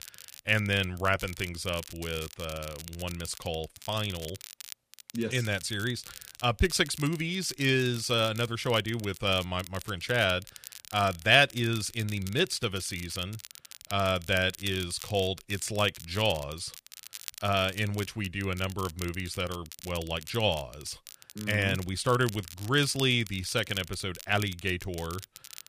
and then wrapping things up with uh, One Miss Call final. Yes. in that series. Uh, Pick Six Movies is uh, another show I do with uh, my, my friend Chad. Uh, that is in the midst of a season uh, that is called It's Like Jaws, uh, in which we do a number of movies that are, well, like Jaws. Mm-hmm. And we started with Grizzly. The second episode, Alligator, uh,